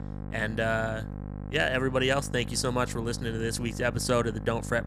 And uh, yeah, everybody else, thank you so much for listening to this week's episode of the Don't Fret